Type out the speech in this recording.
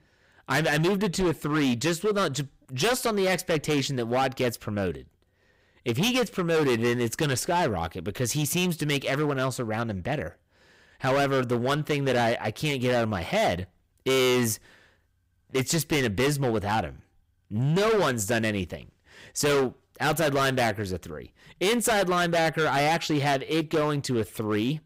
I, I moved it to a three just with a, just on the expectation that Watt gets promoted. If he gets promoted, then it's going to skyrocket because he seems to make everyone else around him better. However, the one thing that I, I can't get out of my head is it's just been abysmal without him. No one's done anything. So outside linebacker is a three. Inside linebacker, I actually have it going to a three